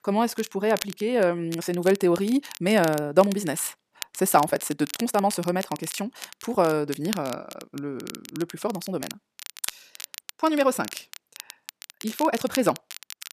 Comment est-ce que je pourrais appliquer euh, ces nouvelles théories, mais euh, dans mon business C'est ça, en fait, c'est de constamment se remettre en question pour euh, devenir euh, le, le plus fort dans son domaine. Point numéro 5. Il faut être présent